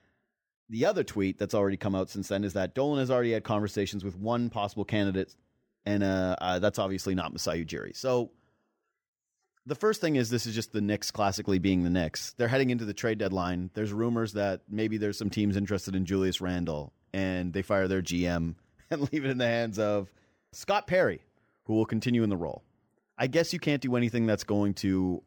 The other tweet that's already come out since then is that Dolan has already had conversations with one possible candidate, and uh, uh, that's obviously not Masai Ujiri. So... The first thing is this is just the Knicks classically being the Knicks. They're heading into the trade deadline. There's rumors that maybe there's some teams interested in Julius Randle and they fire their GM and leave it in the hands of Scott Perry, who will continue in the role. I guess you can't do anything that's going to